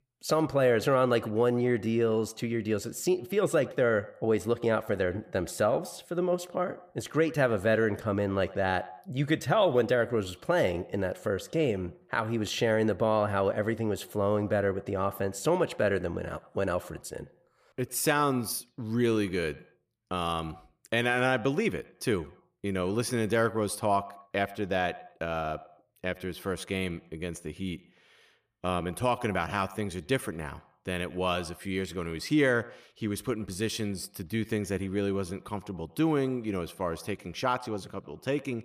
Some players are on like one year deals, two year deals. It se- feels like they're always looking out for their themselves for the most part. It's great to have a veteran come in like that. You could tell when Derek Rose was playing in that first game how he was sharing the ball, how everything was flowing better with the offense. So much better than when, Al- when Alfred's in. It sounds really good. Um, and, and I believe it too. You know, listening to Derek Rose talk after that, uh, after his first game against the Heat. Um, and talking about how things are different now than it was a few years ago. When he was here, he was put in positions to do things that he really wasn't comfortable doing. You know, as far as taking shots, he wasn't comfortable taking.